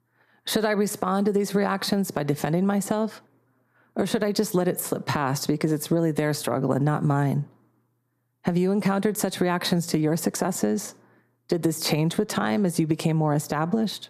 Should I respond to these reactions by defending myself? Or should I just let it slip past because it's really their struggle and not mine? Have you encountered such reactions to your successes? Did this change with time as you became more established?